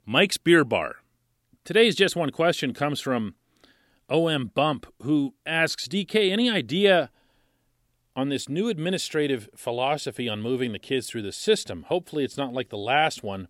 Mike's Beer Bar. Today's Just One Question comes from OM Bump, who asks DK, any idea on this new administrative philosophy on moving the kids through the system? Hopefully, it's not like the last one